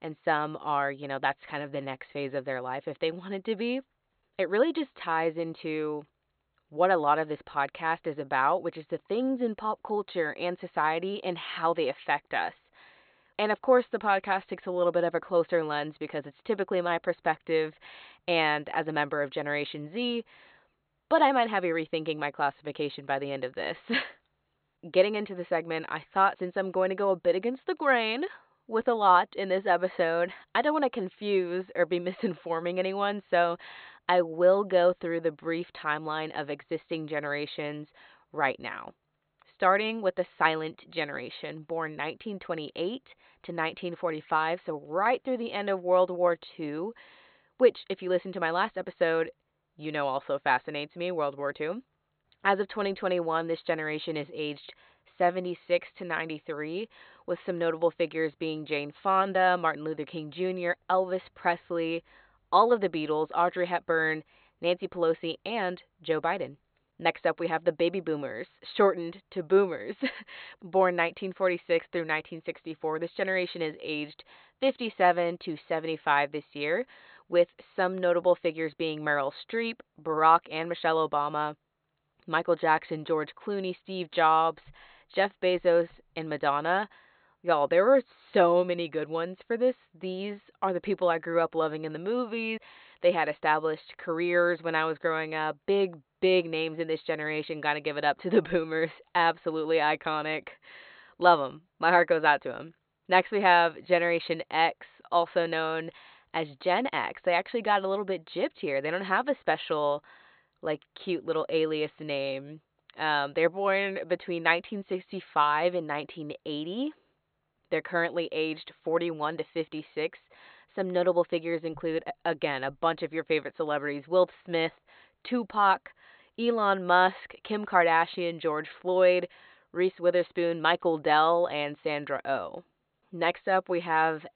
and some are, you know, that's kind of the next phase of their life if they wanted to be. It really just ties into what a lot of this podcast is about, which is the things in pop culture and society and how they affect us. And of course, the podcast takes a little bit of a closer lens because it's typically my perspective, and as a member of Generation Z, but I might have you rethinking my classification by the end of this. Getting into the segment, I thought since I'm going to go a bit against the grain with a lot in this episode, I don't want to confuse or be misinforming anyone, so I will go through the brief timeline of existing generations right now starting with the silent generation born 1928 to 1945 so right through the end of world war ii which if you listen to my last episode you know also fascinates me world war ii as of 2021 this generation is aged 76 to 93 with some notable figures being jane fonda martin luther king jr elvis presley all of the beatles audrey hepburn nancy pelosi and joe biden next up we have the baby boomers shortened to boomers born 1946 through 1964 this generation is aged 57 to 75 this year with some notable figures being meryl streep barack and michelle obama michael jackson george clooney steve jobs jeff bezos and madonna y'all there were so many good ones for this these are the people i grew up loving in the movies they had established careers when i was growing up big Big names in this generation. Gotta give it up to the Boomers. Absolutely iconic. Love them. My heart goes out to them. Next we have Generation X, also known as Gen X. They actually got a little bit gypped here. They don't have a special, like, cute little alias name. Um, They're born between 1965 and 1980. They're currently aged 41 to 56. Some notable figures include, again, a bunch of your favorite celebrities. Will Smith. Tupac, Elon Musk, Kim Kardashian, George Floyd, Reese Witherspoon, Michael Dell, and Sandra Oh. Next up, we have